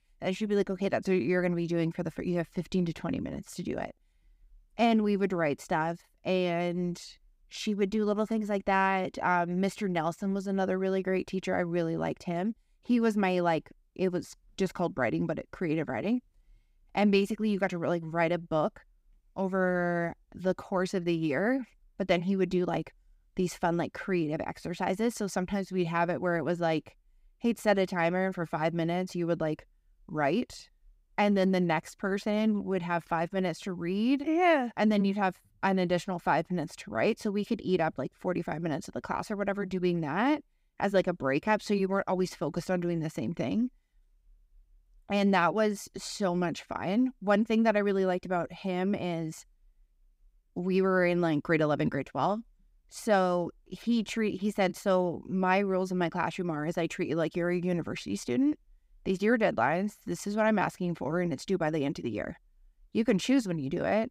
and she'd be like okay that's what you're going to be doing for the f- you have 15 to 20 minutes to do it and we would write stuff and she would do little things like that um mr nelson was another really great teacher i really liked him he was my like it was just called writing but it creative writing and basically you got to really write a book over the course of the year but then he would do like these fun like creative exercises so sometimes we'd have it where it was like He'd set a timer, and for five minutes, you would like write, and then the next person would have five minutes to read. Yeah, and then you'd have an additional five minutes to write. So we could eat up like forty five minutes of the class or whatever doing that as like a breakup So you weren't always focused on doing the same thing, and that was so much fun. One thing that I really liked about him is we were in like grade eleven, grade twelve. So he treat he said. So my rules in my classroom are: as I treat you like you're a university student. These are your deadlines. This is what I'm asking for, and it's due by the end of the year. You can choose when you do it.